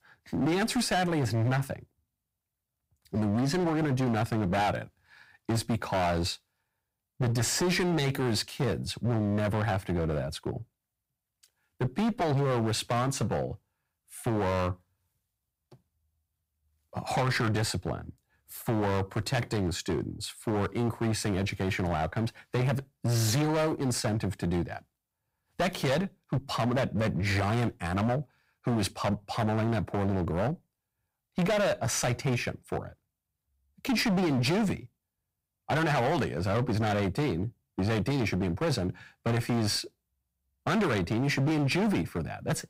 the answer sadly is nothing. And the reason we're going to do nothing about it is because the decision makers' kids will never have to go to that school. The people who are responsible for harsher discipline, for protecting students, for increasing educational outcomes, they have zero incentive to do that. That kid who pummeled, that that giant animal who was pum- pummeling that poor little girl, he got a, a citation for it. The kid should be in juvie. I don't know how old he is. I hope he's not 18. If he's 18, he should be in prison. But if he's under 18, he should be in juvie for that. That's,